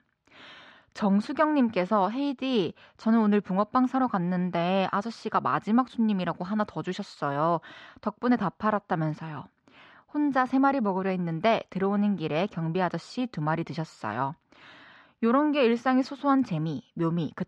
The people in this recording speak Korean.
정수경님께서, 헤이디, 저는 오늘 붕어빵 사러 갔는데, 아저씨가 마지막 손님이라고 하나 더 주셨어요. 덕분에 다 팔았다면서요. 혼자 세 마리 먹으려 했는데, 들어오는 길에 경비 아저씨 두 마리 드셨어요. 요런 게 일상의 소소한 재미, 묘미,